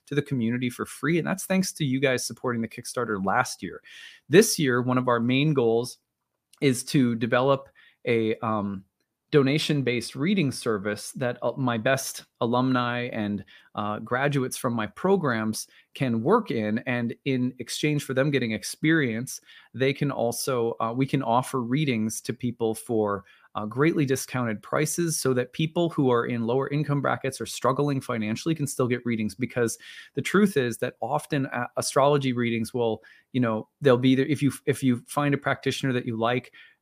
to the community for free. And that's thanks to you guys supporting the Kickstarter last year. This year, one of our main goals is to develop a. Um, donation-based reading service that my best alumni and uh, graduates from my programs can work in and in exchange for them getting experience they can also uh, we can offer readings to people for uh, greatly discounted prices so that people who are in lower income brackets or struggling financially can still get readings because the truth is that often astrology readings will you know they'll be there if you if you find a practitioner that you like